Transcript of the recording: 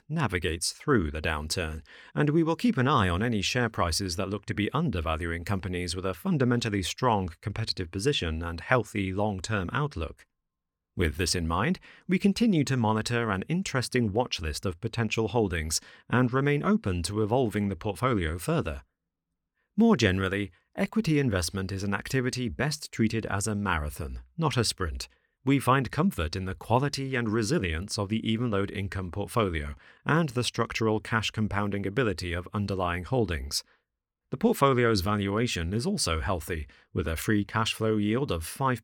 navigates through the downturn, and we will keep an eye on any share prices that look to be undervaluing companies with a fundamentally strong competitive position and healthy long term outlook. With this in mind, we continue to monitor an interesting watchlist of potential holdings and remain open to evolving the portfolio further. More generally, equity investment is an activity best treated as a marathon, not a sprint. We find comfort in the quality and resilience of the even load income portfolio and the structural cash compounding ability of underlying holdings. The portfolio's valuation is also healthy, with a free cash flow yield of 5% for